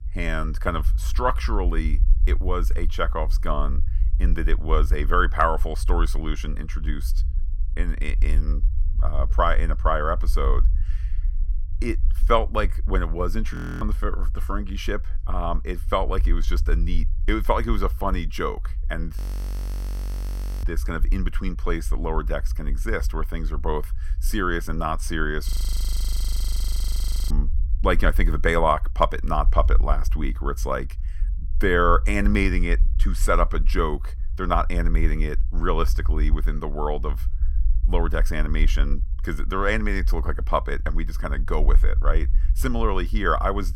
hand kind of structurally, it was a Chekhov's gun in that it was a very powerful story solution introduced in, in, in uh, prior in a prior episode. It felt like when it was introduced on the, fir- the Ferengi ship, um, it felt like it was just a neat, it felt like it was a funny joke. And this kind of in between place that lower decks can exist, where things are both serious and not serious, um, like, you know, I think of the Baylock puppet, not puppet last week, where it's like they're animating it to set up a joke. They're not animating it realistically within the world of lower decks animation because they're animated to look like a puppet and we just kind of go with it right similarly here i was